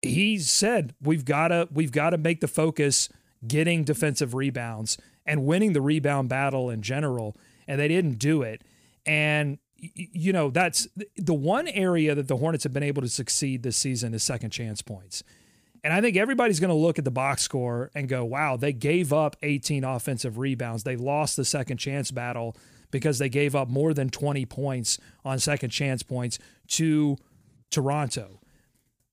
he said we've gotta we've gotta make the focus getting defensive rebounds. And winning the rebound battle in general, and they didn't do it. And, you know, that's the one area that the Hornets have been able to succeed this season is second chance points. And I think everybody's going to look at the box score and go, wow, they gave up 18 offensive rebounds. They lost the second chance battle because they gave up more than 20 points on second chance points to Toronto.